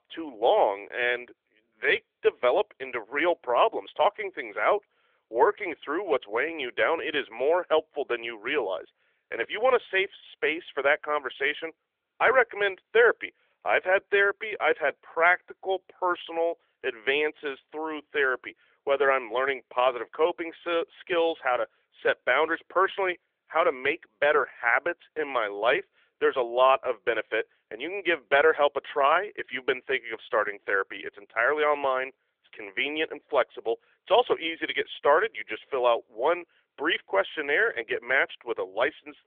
too long and they develop into real problems. Talking things out, working through what's weighing you down, it is more helpful than you realize. And if you want a safe space for that conversation, I recommend therapy. I've had therapy. I've had practical personal advances through therapy. Whether I'm learning positive coping skills, how to set boundaries personally, how to make better habits in my life, there's a lot of benefit. And you can give BetterHelp a try if you've been thinking of starting therapy. It's entirely online, it's convenient and flexible. It's also easy to get started. You just fill out one brief questionnaire and get matched with a licensed